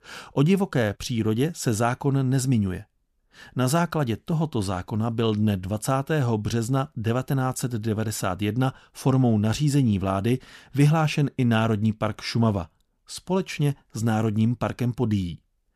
O divoké přírodě se zákon nezmiňuje. Na základě tohoto zákona byl dne 20. března 1991 formou nařízení vlády vyhlášen i Národní park Šumava, společně s Národním parkem Podíjí.